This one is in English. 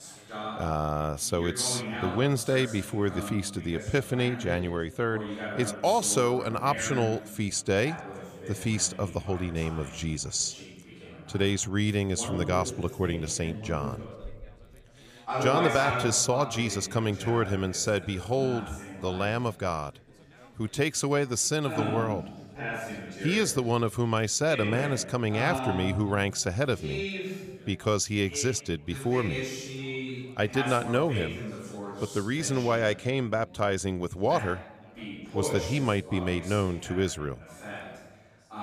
Uh, so it's the Wednesday before the Feast of the Epiphany, January 3rd. It's also an optional feast day, the Feast of the Holy Name of Jesus. Today's reading is from the Gospel according to St. John. John the Baptist saw Jesus coming toward him and said, Behold, the Lamb of God, who takes away the sin of the world. He is the one of whom I said, A man is coming after me who ranks ahead of me, because he existed before me. I did not know him, but the reason why I came baptizing with water was that he might be made known to Israel.